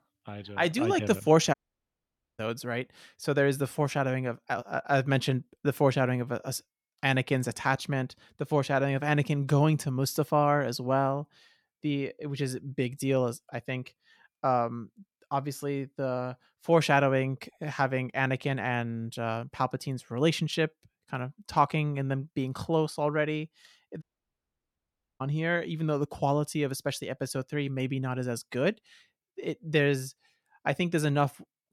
I do i do like the it. foreshadowing episodes right so there is the foreshadowing of uh, i've mentioned the foreshadowing of uh, anakin's attachment the foreshadowing of anakin going to mustafar as well the which is a big deal is, i think um, obviously the foreshadowing having anakin and uh, palpatine's relationship kind of talking and then being close already there's on here even though the quality of especially episode three maybe not as as good it, there's i think there's enough